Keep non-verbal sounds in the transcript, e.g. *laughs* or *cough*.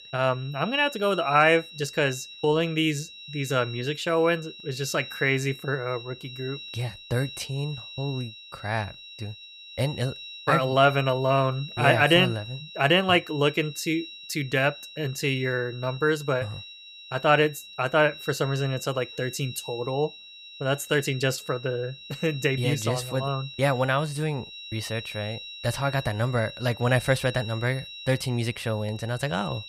um I'm gonna have to go with the Ive just cause pulling these these uh music show wins is just like crazy for a rookie group. Yeah, 13? Holy crap, dude. And el- for eleven, I- 11 alone. Yeah, I, I for didn't 11? I didn't like look into too depth into your numbers, but oh. I thought it's I thought for some reason it said like thirteen total. But that's thirteen just for the *laughs* debut yeah, just song for alone. Th- yeah, when I was doing research, right? that's how I got that number, like, when I first read that number, 13 music show wins, and I was, like, oh,